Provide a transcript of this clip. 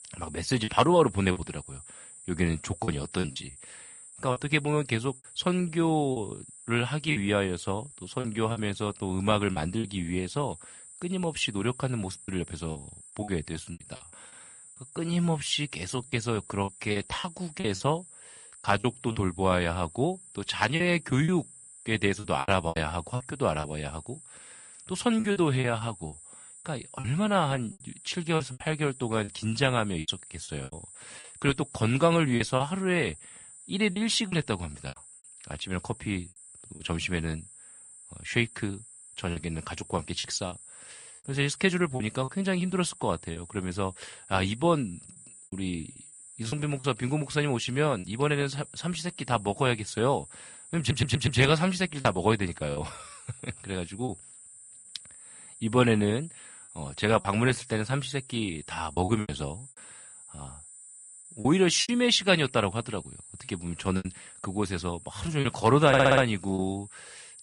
막 메시지 바로바로 보내보더라고요. 여기는 조건이 어떤지. 그러니까 어떻게 보면 계속 선교를 하기 위하여서 또 선교하면서 또 음악을 만들기 위해서 끊임없이 노력하는 모습들을 옆에서 보게 됐습니다. 끊임없이 계속해서 그렇게 타국에서 가족도 돌보아야 하고 또 자녀의 교육에 대해서도 알아봐야 하고 학교도 알아봐야 하고 또 선교도 해야 하고. 얼마나 한 7개월에서 8개월 동안 긴장하며 있었겠어요. 그리고 또 건강을 위해서 하루에 1일 1식을 했다고 합니다. 아침에는 커피, 점심에는 쉐이크, 저녁에는 가족과 함께 식사. 그래서 이제 스케줄을 보니까 굉장히 힘들었을 것 같아요. 그러면서 아 이번 우리 이성빈 목사, 빈고 목사님 오시면 이번에는 삼시세끼 다 먹어야겠어요. 그럼 제가 삼시세끼를 다 먹어야 되니까요. 그래 가지고 이번에는 어~ 제가 방문했을 때는 삼시 세끼 다 먹으면서 아~ 오히려 쉼의 시간이었다라고 하더라고요 어떻게 보면 저는 그곳에서 하루종일 걸어다니고